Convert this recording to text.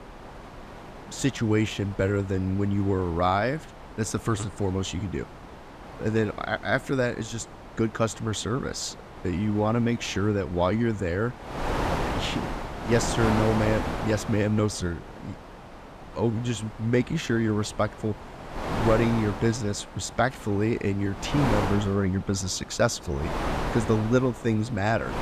situation better than when you were arrived. That's the first mm-hmm. and foremost you can do, and then after that is just good customer service you want to make sure that while you're there yes sir no ma'am yes ma'am no sir oh just making sure you're respectful running your business respectfully and your team members are running your business successfully because the little things matter